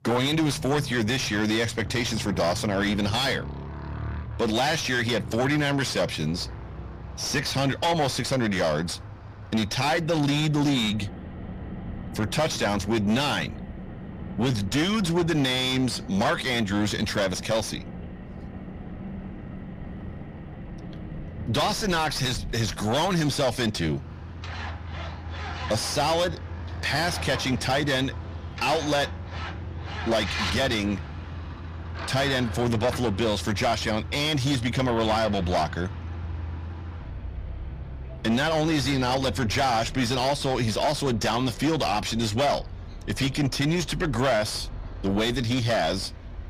going into his fourth year this year the expectations for dawson are even higher but last year he had 49 receptions 600 almost 600 yards and he tied the lead league for touchdowns with nine with dudes with the names mark andrews and travis kelsey Dawson Knox has has grown himself into a solid pass catching tight end outlet like getting tight end for the Buffalo Bills for Josh Allen and he has become a reliable blocker. And not only is he an outlet for Josh, but he's an also he's also a down the field option as well. If he continues to progress the way that he has,